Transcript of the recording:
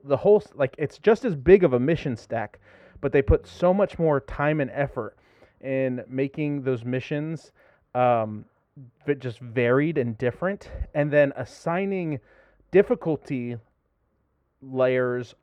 the whole like it's just as big of a mission stack but they put so much more time and effort in making those missions that um, just varied and different and then assigning difficulty layers